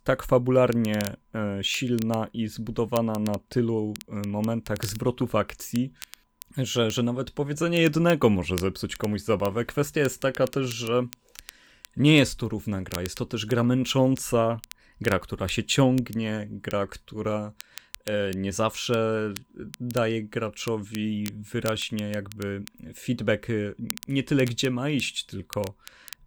tak fabularnie silna i zbudowana na tylu momentach zwrotów akcji, że, że nawet powiedzenie jednego może zepsuć komuś zabawę. Kwestia jest taka też, że nie jest to równa gra. Jest to też gra męcząca, gra, która się ciągnie, gra, która nie zawsze daje graczowi wyraźnie, jakby, feedback nie tyle, gdzie ma iść, tylko